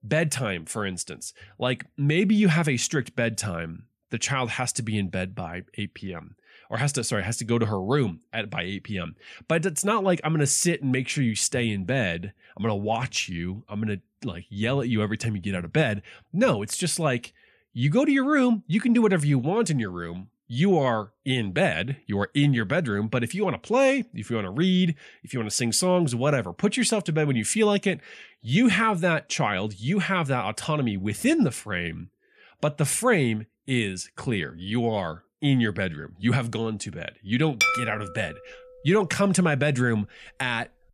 bedtime, for instance, like maybe you have a strict bedtime. The child has to be in bed by eight p.m. or has to sorry has to go to her room at by eight p.m. But it's not like I'm going to sit and make sure you stay in bed. I'm going to watch you. I'm going to like yell at you every time you get out of bed. No, it's just like you go to your room you can do whatever you want in your room you are in bed you are in your bedroom but if you want to play if you want to read if you want to sing songs whatever put yourself to bed when you feel like it you have that child you have that autonomy within the frame but the frame is clear you are in your bedroom you have gone to bed you don't get out of bed you don't come to my bedroom at